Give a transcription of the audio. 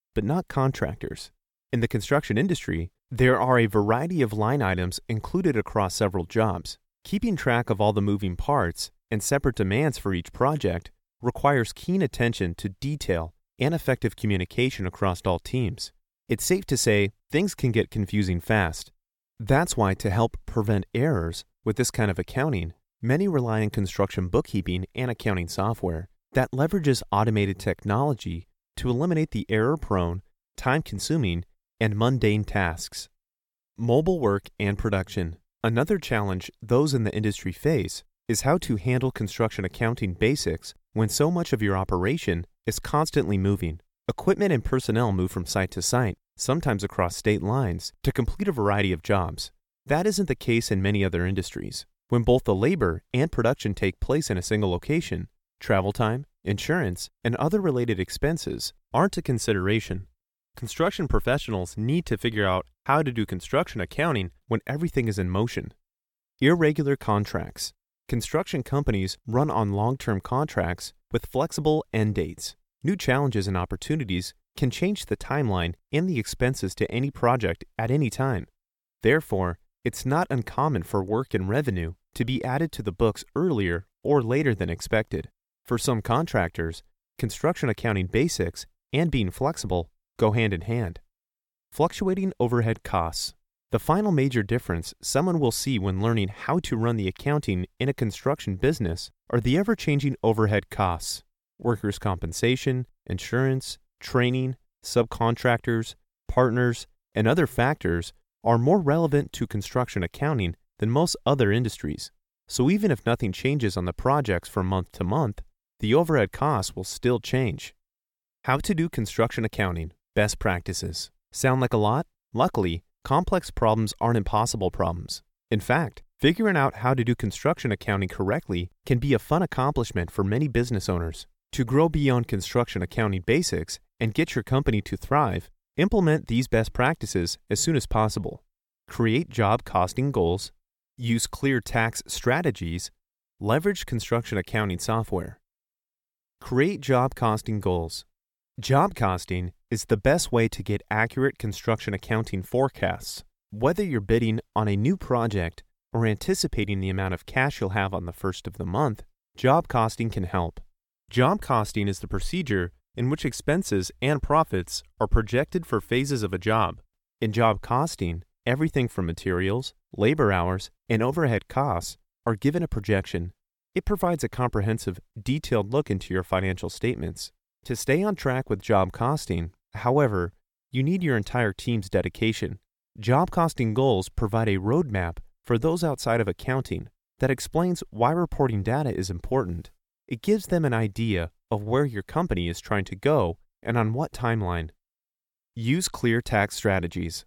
but not contractors. In the construction industry, there are a variety of line items included across several jobs. Keeping track of all the moving parts and separate demands for each project requires keen attention to detail and effective communication across all teams. It's safe to say things can get confusing fast. That's why, to help prevent errors with this kind of accounting, many rely on construction bookkeeping and accounting software that leverages automated technology to eliminate the error prone, time consuming, and mundane tasks. Mobile Work and Production Another challenge those in the industry face is how to handle construction accounting basics when so much of your operation is constantly moving. Equipment and personnel move from site to site. Sometimes across state lines to complete a variety of jobs. That isn't the case in many other industries. When both the labor and production take place in a single location, travel time, insurance, and other related expenses aren't a consideration. Construction professionals need to figure out how to do construction accounting when everything is in motion. Irregular contracts. Construction companies run on long term contracts with flexible end dates. New challenges and opportunities. Can change the timeline and the expenses to any project at any time. Therefore, it's not uncommon for work and revenue to be added to the books earlier or later than expected. For some contractors, construction accounting basics and being flexible go hand in hand. Fluctuating overhead costs. The final major difference someone will see when learning how to run the accounting in a construction business are the ever changing overhead costs, workers' compensation, insurance, Training, subcontractors, partners, and other factors are more relevant to construction accounting than most other industries. So, even if nothing changes on the projects from month to month, the overhead costs will still change. How to do construction accounting best practices sound like a lot? Luckily, complex problems aren't impossible problems. In fact, figuring out how to do construction accounting correctly can be a fun accomplishment for many business owners. To grow beyond construction accounting basics, and get your company to thrive, implement these best practices as soon as possible. Create job costing goals, use clear tax strategies, leverage construction accounting software. Create job costing goals. Job costing is the best way to get accurate construction accounting forecasts. Whether you're bidding on a new project or anticipating the amount of cash you'll have on the first of the month, job costing can help. Job costing is the procedure. In which expenses and profits are projected for phases of a job. In job costing, everything from materials, labor hours, and overhead costs are given a projection. It provides a comprehensive, detailed look into your financial statements. To stay on track with job costing, however, you need your entire team's dedication. Job costing goals provide a roadmap for those outside of accounting that explains why reporting data is important. It gives them an idea. Of where your company is trying to go and on what timeline. Use clear tax strategies.